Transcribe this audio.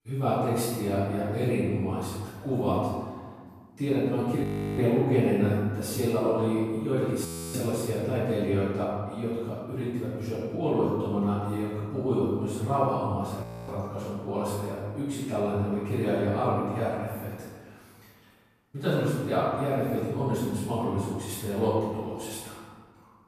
hyvää tekstiä ja erinomaiset kuvat. Tiedän tämän kirjan lukeneena, että siellä oli joitakin sellaisia taiteilijoita, jotka yrittivät pysyä puolueettomana ja jotka puhuivat myös rauhaomaisen ratkaisun puolesta. Ja yksi tällainen oli kirjailija Arvid Järnefelt. Mitä sanoisit ja Järnefelti onnistumismahdollisuuksista ja lopputuloksesta